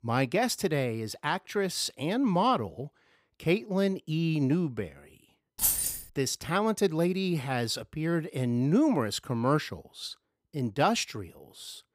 My guest today is actress and model, Caitlin E. Newberry. This talented lady has appeared in numerous commercials, industrials,